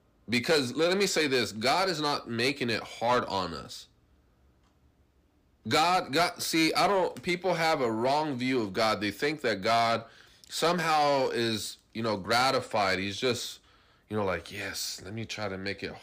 because let me say this, God is not making it hard on us. God got see I don't people have a wrong view of God. They think that God somehow is, you know, gratified. He's just, you know, like, yes, let me try to make it